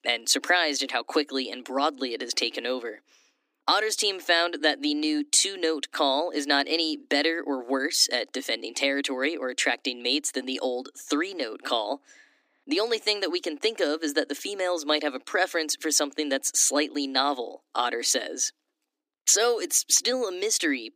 and surprised at how quickly and broadly it has taken over. Otter's team found that the new two note call is not any better or worse at defending territory or attracting mates than the old three note call. The only thing that we can think of is that the females might have a preference for something that's slightly novel, Otter says. So it's still a mystery,